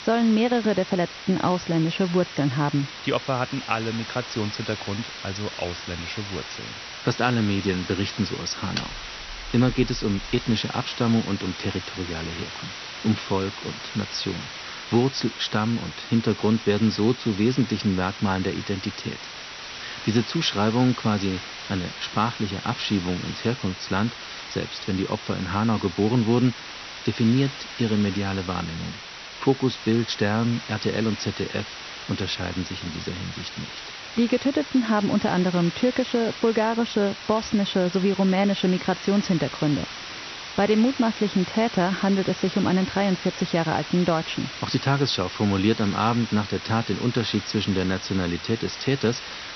sollen mehrere der Verletzten ausländische Wurzeln haben. Die Opfer hatten alle Migrationshintergrund, also ausländische Wurzeln. Fast alle Medien berichten so aus Hanau. Immer geht es um ethnische Abstammung und um territoriale Herkunft, um Volk und Nation. Wurzel, Stamm und Hintergrund werden so zu wesentlichen Merkmalen der Identität. Diese Zuschreibung, quasi eine sprachliche Abschiebung ins Herkunftsland, selbst wenn die Opfer in Hanau geboren wurden, definiert ihre mediale Wahrnehmung. Fokus, Bild, Stern, RTL und ZDF unterscheiden sich in dieser Hinsicht nicht. Die Getöteten haben unter anderem türkische, bulgarische, bosnische sowie rumänische Migrationshintergründe. Bei dem mutmaßlichen Täter handelt es sich um einen 43 Jahre alten Deutschen. Auch die Tagesschau formuliert am Abend nach der Tat den Unterschied zwischen der Nationalität des Täters